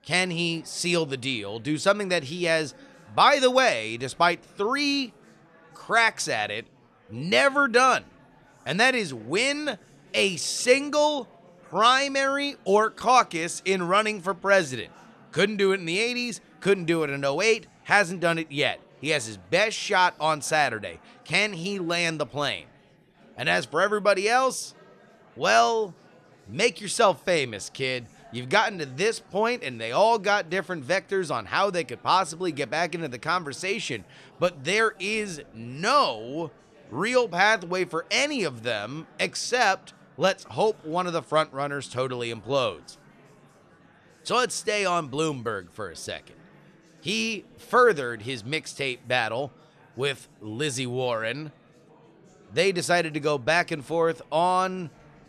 Can he seal the deal? Do something that he has, by the way, despite three cracks at it, never done. And that is win a single primary or caucus in running for president. Couldn't do it in the 80s, couldn't do it in 08, hasn't done it yet. He has his best shot on Saturday. Can he land the plane? And as for everybody else, well, make yourself famous, kid. You've gotten to this point and they all got different vectors on how they could possibly get back into the conversation, but there is no real pathway for any of them except let's hope one of the front runners totally implodes. So let's stay on Bloomberg for a second. He furthered his mixtape battle with Lizzie Warren. They decided to go back and forth on